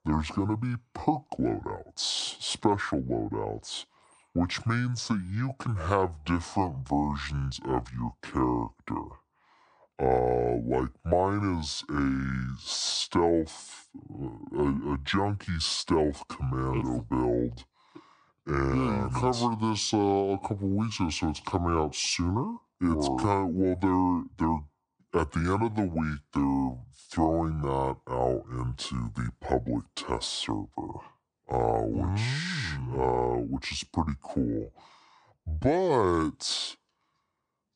There's going to be perk loadouts, special loadouts, which means that you can have different versions of your character. Uh, like mine is a stealth, a, a junkie stealth commando th- build. And yeah, you covered this uh, a couple of weeks ago, so it's coming out sooner. It's or? kind of well. They're they're at the end of the week. They're throwing that out into the public test server, uh, which mm. uh, which is pretty cool. But